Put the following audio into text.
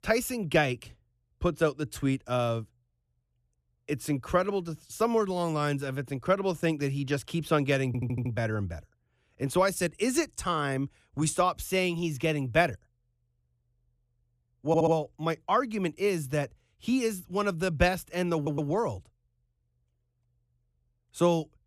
Tyson Geik puts out the tweet of, "It's incredible." To somewhere along the lines of it's incredible, to think that he just keeps on getting better and better. And so I said, "Is it time we stop saying he's getting better?" Well, my argument is that he is one of the best in the world. So,